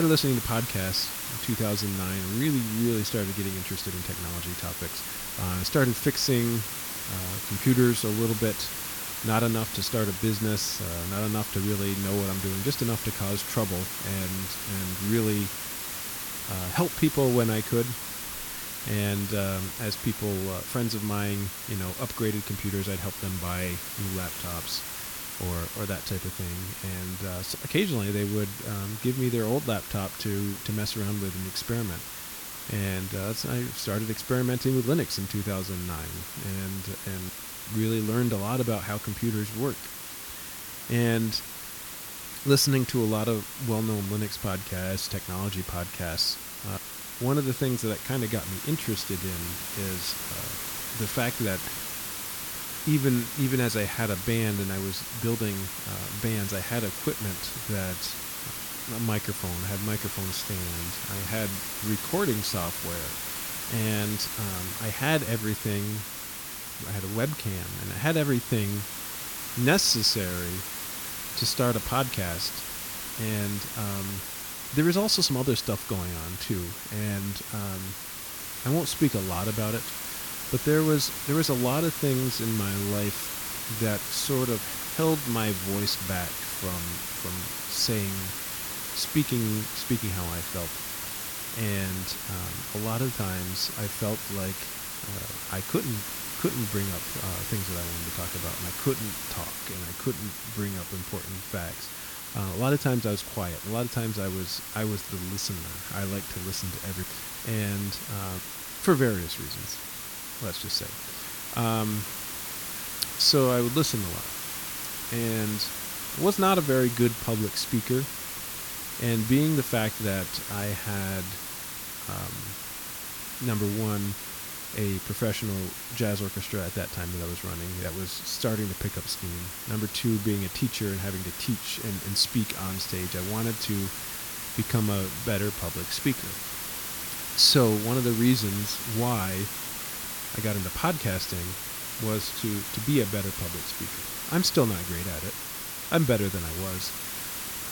listening to podcasts in 2009 really really started getting interested in technology topics I uh, started fixing uh, computers a little bit not enough to start a business uh, not enough to really know what I'm doing just enough to cause trouble and and really uh, help people when I could and um, as people uh, friends of mine you know upgraded computers I'd help them buy new laptops. Or, or that type of thing and uh, so occasionally they would um, give me their old laptop to to mess around with an experiment And uh, so I started experimenting with Linux in 2009 and and really learned a lot about how computers work. And listening to a lot of well-known Linux podcasts, technology podcasts, uh, one of the things that kind of got me interested in is uh, the fact that, even, even as I had a band and I was building uh, bands, I had equipment that, uh, a microphone, I had microphone stand, I had recording software, and um, I had everything, I had a webcam, and I had everything necessary to start a podcast, and um, there was also some other stuff going on too, and um, I won't speak a lot about it. But there was, there was a lot of things in my life that sort of held my voice back from, from saying, speaking speaking how I felt. And um, a lot of the times I felt like uh, I couldn't, couldn't bring up uh, things that I wanted to talk about and I couldn't talk and I couldn't bring up important facts. Uh, a lot of times I was quiet. A lot of times I was I was the listener. I like to listen to everything and um, for various reasons. Let's just say. Um, so I would listen a lot and I was not a very good public speaker. And being the fact that I had, um, number one, a professional jazz orchestra at that time that I was running that was starting to pick up steam. Number two, being a teacher and having to teach and, and speak on stage, I wanted to become a better public speaker. So one of the reasons why. I got into podcasting was to to be a better public speaker. I'm still not great at it. I'm better than I was.